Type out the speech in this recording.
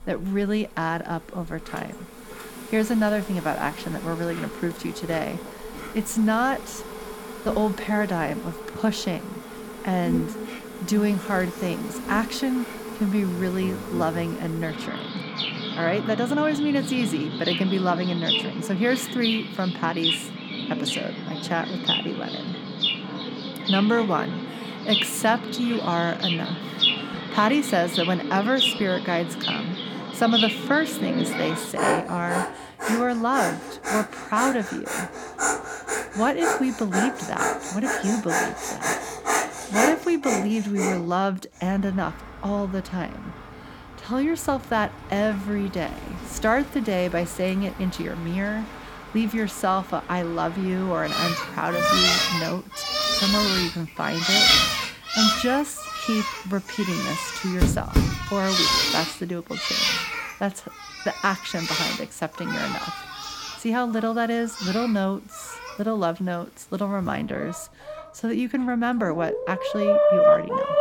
that really add up over time. Here's another thing about action that we're really going to prove to you today it's not the old paradigm of pushing and doing hard things. Action can be really loving and nurturing. All right. That doesn't always mean it's easy, but it can be loving and nurturing. So here's three from Patty's episode, my chat with Patty Lennon. Number one, accept you are enough. Patty says that whenever spirit guides come, some of the first things they say are, you are loved. We're proud of you. What if we believed that? What if you believed that? What if we believed we were loved and enough all the time? Tell yourself that every day. Start the day by saying it into your mirror leave yourself a, I love you or an i'm proud of you note somewhere where you can find it and just keep repeating this to yourself for a week that's the doable change that's the action behind accepting you're enough see how little that is little notes little love notes little reminders so that you can remember what actually you already know